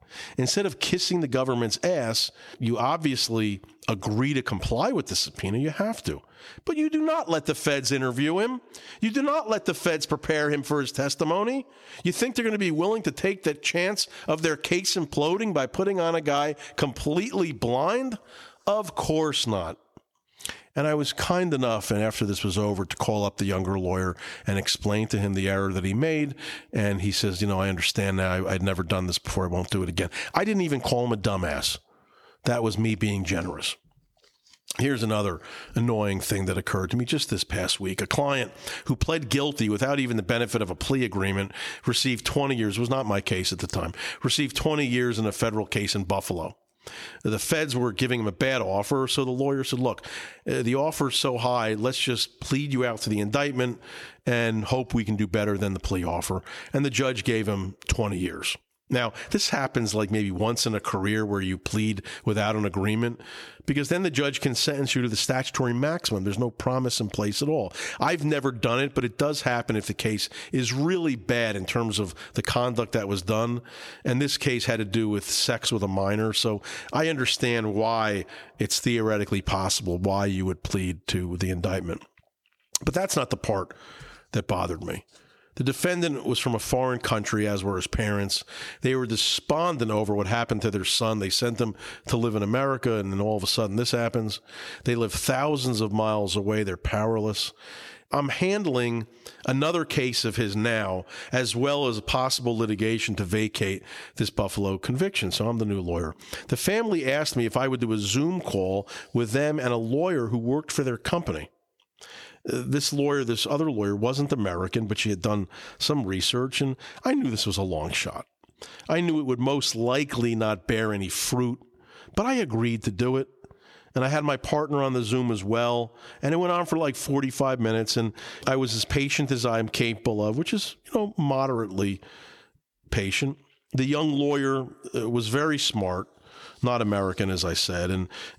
Instead of kissing the government's ass, you obviously agree to comply with the subpoena you have to. But you do not let the feds interview him. You do not let the feds prepare him for his testimony. You think they're going to be willing to take the chance of their case imploding by putting on a guy completely blind? Of course not. And I was kind enough and after this was over to call up the younger lawyer and explain to him the error that he made and he says, "You know, I understand now. I'd never done this before. I won't do it again." I didn't even call him a dumbass that was me being generous here's another annoying thing that occurred to me just this past week a client who pled guilty without even the benefit of a plea agreement received 20 years was not my case at the time received 20 years in a federal case in buffalo the feds were giving him a bad offer so the lawyer said look the offer's so high let's just plead you out to the indictment and hope we can do better than the plea offer and the judge gave him 20 years now this happens like maybe once in a career where you plead without an agreement because then the judge can sentence you to the statutory maximum. There's no promise in place at all. I've never done it, but it does happen if the case is really bad in terms of the conduct that was done. And this case had to do with sex with a minor. So I understand why it's theoretically possible why you would plead to the indictment, but that's not the part that bothered me. The defendant was from a foreign country, as were his parents. They were despondent over what happened to their son. They sent them to live in America, and then all of a sudden, this happens. They live thousands of miles away. They're powerless. I'm handling another case of his now, as well as a possible litigation to vacate this Buffalo conviction. So I'm the new lawyer. The family asked me if I would do a Zoom call with them and a lawyer who worked for their company this lawyer this other lawyer wasn't american but she had done some research and i knew this was a long shot i knew it would most likely not bear any fruit but i agreed to do it and i had my partner on the zoom as well and it went on for like 45 minutes and i was as patient as i am capable of which is you know moderately patient the young lawyer was very smart not American, as I said. And,